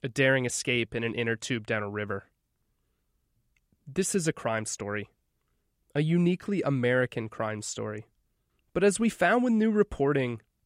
A daring escape in an inner tube down a river. This is a crime story, a uniquely American crime story. But as we found with new reporting,